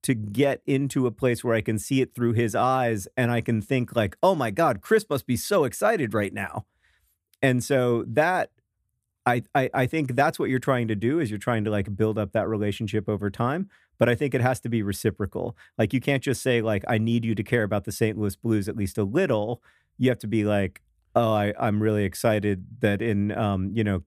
to get into a place where I can see it through his eyes and I can think like, oh my God, Chris must be so excited right now. And so that I, I I think that's what you're trying to do is you're trying to like build up that relationship over time. But I think it has to be reciprocal. Like you can't just say like, I need you to care about the St. Louis Blues at least a little. You have to be like, oh I, I'm really excited that in um you know,